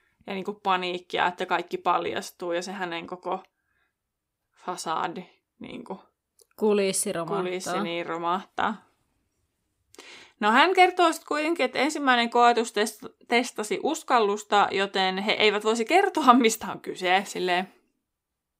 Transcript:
Ja niin paniikkia, että kaikki paljastuu ja se hänen koko fasad niinku kulissi, romahtaa. kulissi niin romahtaa. No hän kertoo sitten kuitenkin, että ensimmäinen koetus test- testasi uskallusta, joten he eivät voisi kertoa mistä on kyse.